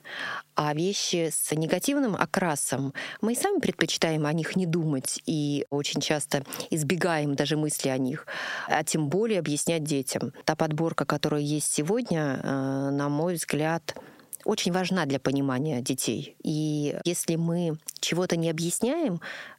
а вещи с негативным окрасом мы и сами предпочитаем о них не думать и очень часто избегаем даже мысли о них, а тем более объяснять детям. Та подборка, которая есть сегодня, на мой взгляд, очень важна для понимания детей. И если мы чего-то не объясняем,